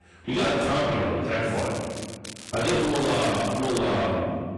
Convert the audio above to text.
we got a ton here on the text line i think we'll uh we'll um